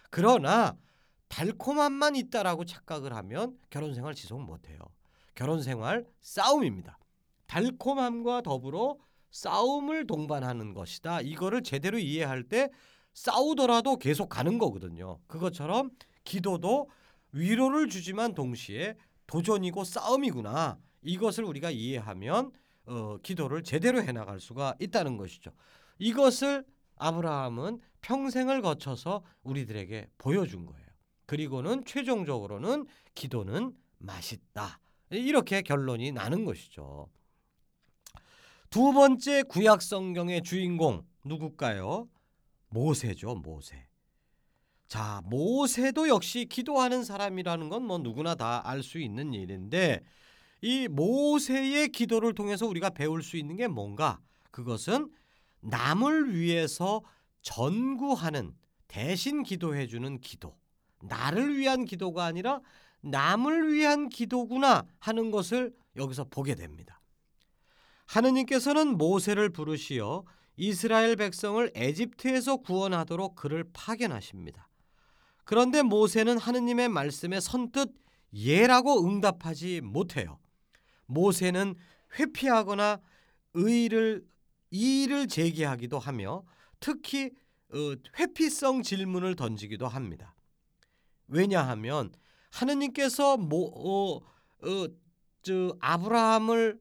그러나 달콤함만 있다라고 착각을 하면 결혼 생활 지속 못해요. 결혼 생활 싸움입니다. 달콤함과 더불어 싸움을 동반하는 것이다. 이거를 제대로 이해할 때 싸우더라도 계속 가는 거거든요. 그것처럼 기도도 위로를 주지만 동시에 도전이고 싸움이구나. 이것을 우리가 이해하면 어, 기도를 제대로 해나갈 수가 있다는 것이죠. 이것을 아브라함은 평생을 거쳐서 우리들에게 보여준 거예요. 그리고는 최종적으로는 기도는 맛있다. 이렇게 결론이 나는 것이죠. 두 번째 구약성경의 주인공 누구까요? 모세죠, 모세. 자, 모세도 역시 기도하는 사람이라는 건뭐 누구나 다알수 있는 일인데, 이 모세의 기도를 통해서 우리가 배울 수 있는 게 뭔가? 그것은 남을 위해서 전구하는, 대신 기도해 주는 기도. 나를 위한 기도가 아니라 남을 위한 기도구나 하는 것을 여기서 보게 됩니다. 하느님께서는 모세를 부르시어 이스라엘 백성을 에집트에서 구원하도록 그를 파견하십니다. 그런데 모세는 하느님의 말씀에 선뜻 예라고 응답하지 못해요. 모세는 회피하거나 의를 이의를 제기하기도 하며 특히 회피성 질문을 던지기도 합니다. 왜냐하면 하느님께서 모, 어, 어, 아브라함을